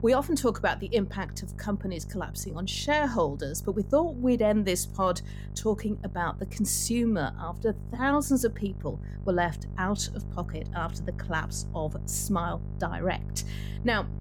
we often talk about the impact of companies collapsing on shareholders, but we thought we'd end this pod talking about the consumer after thousands of people were. Left out of pocket after the collapse of Smile Direct. Now,